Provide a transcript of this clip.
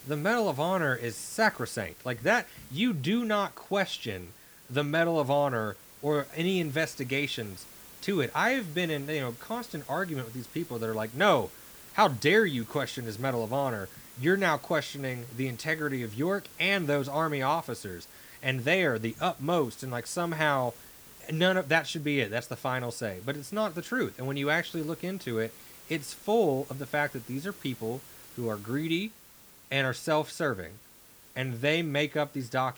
the Medal of Honor is sacrosanct, like that. You do not question the Medal of Honor. Or any investigations to it. I have been in you know constant argument with these people that are like, no, how dare you question his Medal of Honor? You're now questioning the integrity of York and those army officers. and they are the utmost. and like somehow, none of that should be it. That's the final say. But it's not the truth. And when you actually look into it, it's full of the fact that these are people who are greedy and are self-serving. And they make up these